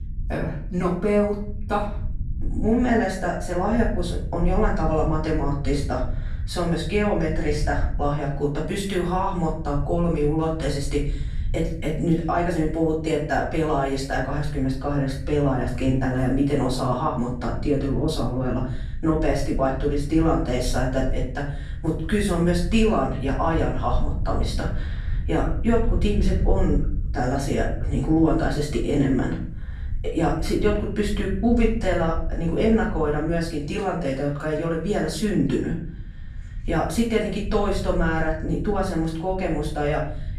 öö, nopeutta mun mielestä se lahjakkuus on jollain tavalla matemaattista. Se on myös geometristä lahjakkuutta. Pystyy hahmottaa kolmiulotteisesti. Et, et, nyt aikaisemmin puhuttiin, että pelaajista ja 22 pelaajasta kentällä ja miten osaa hahmottaa tietyllä osa-alueella nopeasti vaihtuvissa tilanteissa. Mutta kyllä se on myös tilan ja ajan hahmottamista. Ja jotkut ihmiset on tällaisia niin kuin luontaisesti enemmän ja sit jotkut pystyy kuvitteella niin ennakoida myöskin tilanteita, jotka ei ole vielä syntynyt. Ja sitten tietenkin toistomäärät niin tuo kokemusta ja,